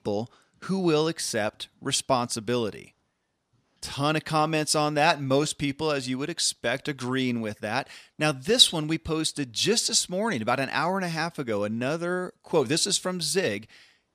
who will accept responsibility." Ton of comments on that. Most people, as you would expect, agreeing with that. Now this one we posted just this morning, about an hour and a half ago, another quote. This is from Zig.